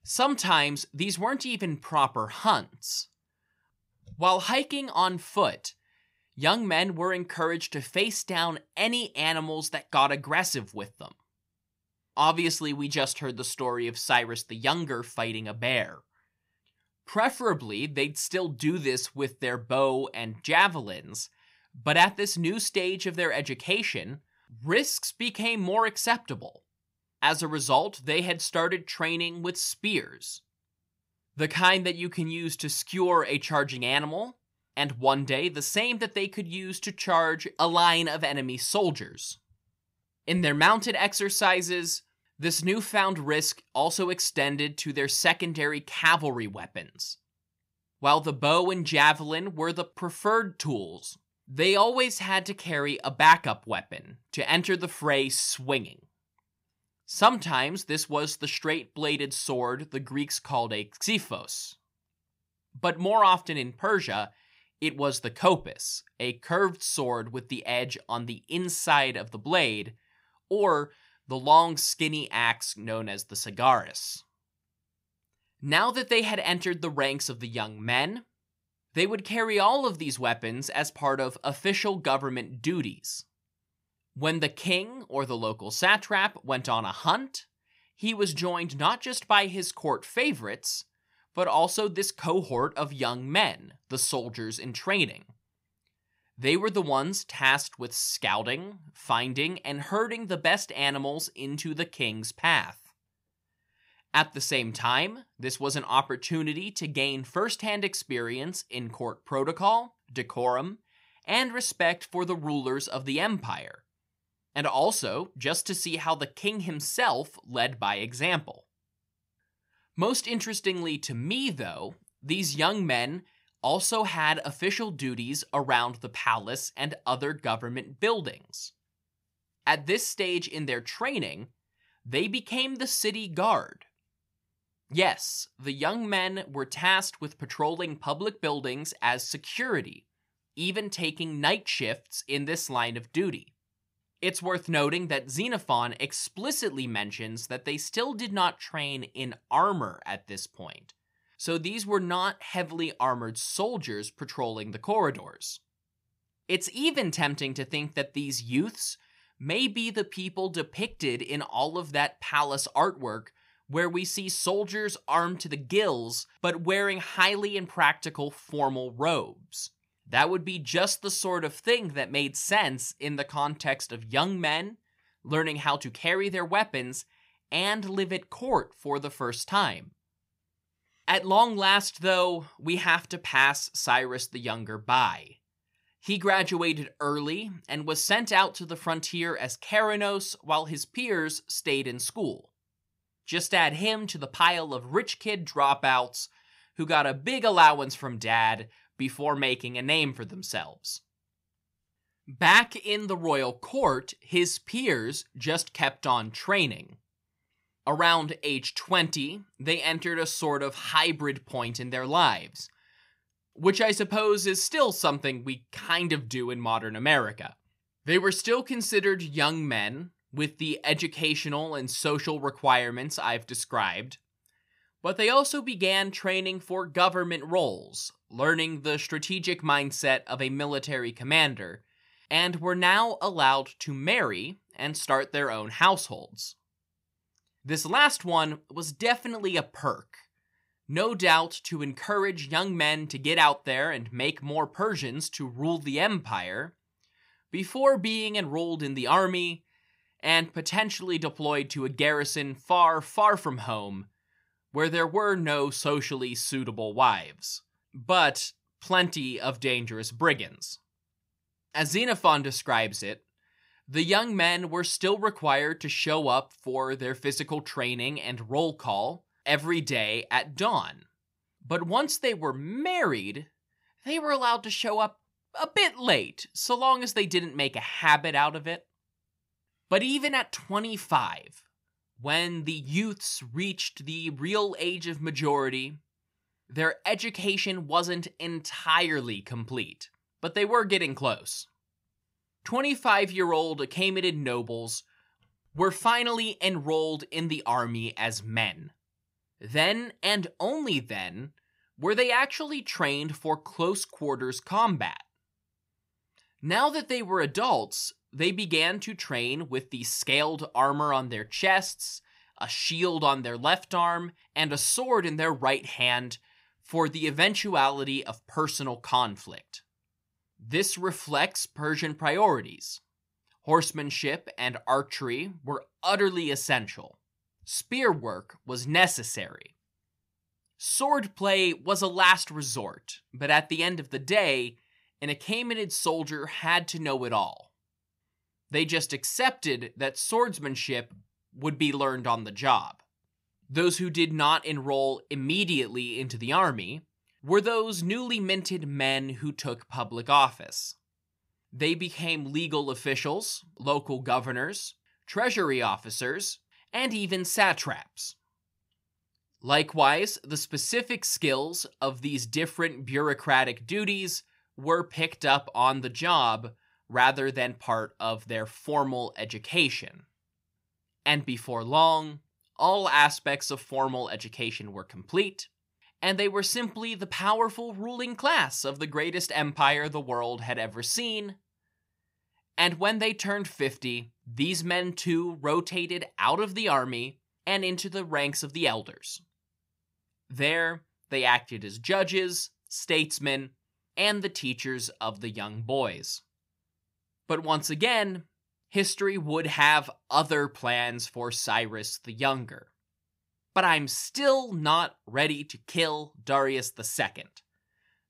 Sometimes these weren't even proper hunts. While hiking on foot, young men were encouraged to face down any animals that got aggressive with them. Obviously, we just heard the story of Cyrus the Younger fighting a bear. Preferably, they'd still do this with their bow and javelins, but at this new stage of their education, risks became more acceptable. As a result, they had started training with spears. The kind that you can use to skewer a charging animal, and one day the same that they could use to charge a line of enemy soldiers. In their mounted exercises, this newfound risk also extended to their secondary cavalry weapons. While the bow and javelin were the preferred tools, they always had to carry a backup weapon to enter the fray swinging. Sometimes this was the straight-bladed sword the Greeks called a xiphos, but more often in Persia, it was the kopis, a curved sword with the edge on the inside of the blade, or the long skinny axe known as the sagaris now that they had entered the ranks of the young men they would carry all of these weapons as part of official government duties when the king or the local satrap went on a hunt he was joined not just by his court favorites but also this cohort of young men the soldiers in training. They were the ones tasked with scouting, finding, and herding the best animals into the king's path. At the same time, this was an opportunity to gain first hand experience in court protocol, decorum, and respect for the rulers of the empire, and also just to see how the king himself led by example. Most interestingly to me, though, these young men. Also, had official duties around the palace and other government buildings. At this stage in their training, they became the city guard. Yes, the young men were tasked with patrolling public buildings as security, even taking night shifts in this line of duty. It's worth noting that Xenophon explicitly mentions that they still did not train in armor at this point. So, these were not heavily armored soldiers patrolling the corridors. It's even tempting to think that these youths may be the people depicted in all of that palace artwork where we see soldiers armed to the gills but wearing highly impractical formal robes. That would be just the sort of thing that made sense in the context of young men learning how to carry their weapons and live at court for the first time. At long last though we have to pass Cyrus the younger by. He graduated early and was sent out to the frontier as Carinos while his peers stayed in school. Just add him to the pile of rich kid dropouts who got a big allowance from dad before making a name for themselves. Back in the royal court his peers just kept on training. Around age 20, they entered a sort of hybrid point in their lives, which I suppose is still something we kind of do in modern America. They were still considered young men, with the educational and social requirements I've described, but they also began training for government roles, learning the strategic mindset of a military commander, and were now allowed to marry and start their own households. This last one was definitely a perk, no doubt to encourage young men to get out there and make more Persians to rule the empire, before being enrolled in the army and potentially deployed to a garrison far, far from home where there were no socially suitable wives, but plenty of dangerous brigands. As Xenophon describes it, the young men were still required to show up for their physical training and roll call every day at dawn. But once they were married, they were allowed to show up a bit late, so long as they didn't make a habit out of it. But even at 25, when the youths reached the real age of majority, their education wasn't entirely complete. But they were getting close. 25 year old Achaemenid nobles were finally enrolled in the army as men. Then, and only then, were they actually trained for close quarters combat. Now that they were adults, they began to train with the scaled armor on their chests, a shield on their left arm, and a sword in their right hand for the eventuality of personal conflict this reflects persian priorities. horsemanship and archery were utterly essential. spear work was necessary. sword play was a last resort, but at the end of the day an achaemenid soldier had to know it all. they just accepted that swordsmanship would be learned on the job. those who did not enroll immediately into the army. Were those newly minted men who took public office? They became legal officials, local governors, treasury officers, and even satraps. Likewise, the specific skills of these different bureaucratic duties were picked up on the job rather than part of their formal education. And before long, all aspects of formal education were complete. And they were simply the powerful ruling class of the greatest empire the world had ever seen. And when they turned 50, these men too rotated out of the army and into the ranks of the elders. There, they acted as judges, statesmen, and the teachers of the young boys. But once again, history would have other plans for Cyrus the Younger. But I'm still not ready to kill Darius II.